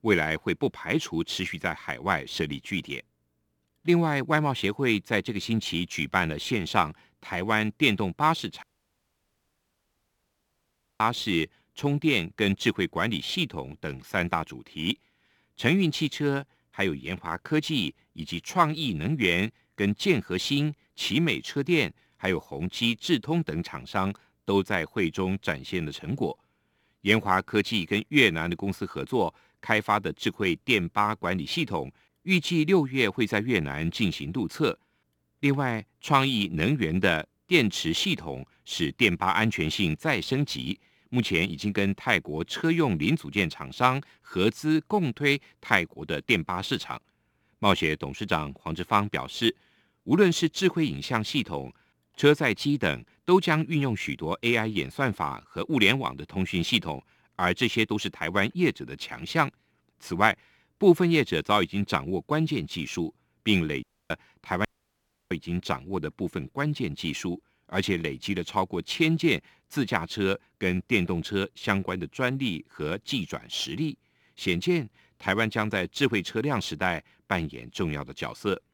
未来会不排除持续在海外设立据点。另外，外贸协会在这个星期举办了线上台湾电动巴士产巴士充电跟智慧管理系统等三大主题。乘运汽车、还有研华科技以及创意能源、跟建核心。奇美车店还有宏基智通等厂商，都在会中展现了成果。研华科技跟越南的公司合作开发的智慧电巴管理系统，预计六月会在越南进行注册另外，创意能源的电池系统使电巴安全性再升级。目前已经跟泰国车用零组件厂商合资共推泰国的电巴市场。冒险董事长黄志芳表示，无论是智慧影像系统、车载机等，都将运用许多 AI 演算法和物联网的通讯系统，而这些都是台湾业者的强项。此外，部分业者早已经掌握关键技术，并累了台湾早已经掌握的部分关键技术。而且累积了超过千件自驾车跟电动车相关的专利和技转实力，显见台湾将在智慧车辆时代扮演重要的角色